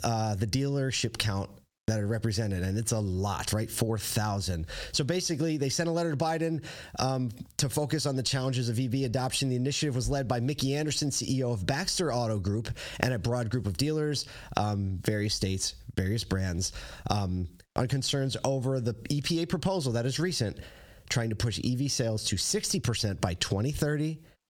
uh, the dealership count that are represented. And it's a lot, right? 4,000. So basically, they sent a letter to Biden um, to focus on the challenges of EV adoption. The initiative was led by Mickey Anderson, CEO of Baxter Auto Group, and a broad group of dealers. Um, various states, various brands, um, on concerns over the EPA proposal that is recent, trying to push EV sales to sixty percent by twenty thirty